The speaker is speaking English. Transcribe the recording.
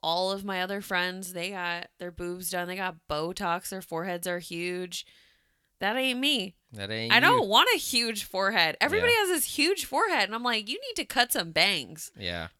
all of my other friends, they got their boobs done. They got Botox. Their foreheads are huge. That ain't me. That ain't. I you. don't want a huge forehead. Everybody yeah. has this huge forehead, and I'm like, you need to cut some bangs. Yeah,